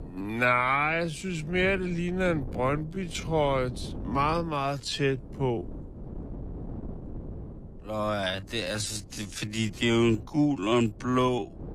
Nej, jeg synes mere det ligner en brøndby brøndbytrøje. meget meget tæt på. Nå ja, det, altså det, fordi det er jo en gul og en blå